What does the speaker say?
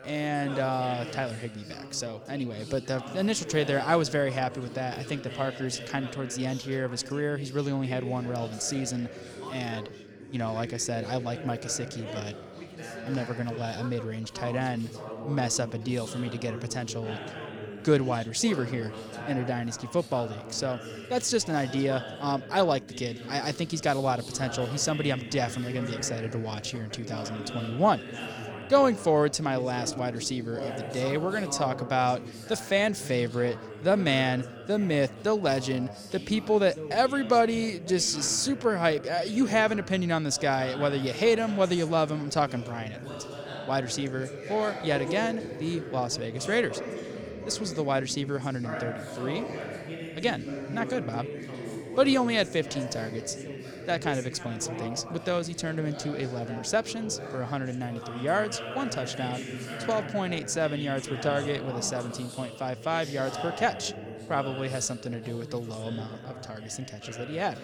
and uh, Tyler Higby back. So, anyway, but the initial trade there, I was very happy with that. I think the Parker's kind of towards the end here of his career. He's really only had one relevant season. And, you know, like I said, I like Mike Kosicki, but I'm never going to let a mid range tight end mess up a deal for me to get a potential good wide receiver here in a Dynasty Football League. So, that's just an idea. Um, I like the kid. I, I think he's got a lot of potential. He's somebody I'm definitely going to be excited to watch here in 2021. Going forward to my last wide receiver of the day, we're going to talk about the fan favorite, the man, the myth, the legend, the people that everybody just is super hyped. Uh, you have an opinion on this guy, whether you hate him, whether you love him. I'm talking Brian Edwards. Wide receiver for, yet again, the Las Vegas Raiders. This was the wide receiver 133. Again. Not good, Bob. But he only had 15 targets. That kind of explains some things. With those he turned him into 11 receptions for 193 yards, one touchdown, 12.87 yards per target with a 17.55 yards per catch. Probably has something to do with the low amount of targets and catches that he had.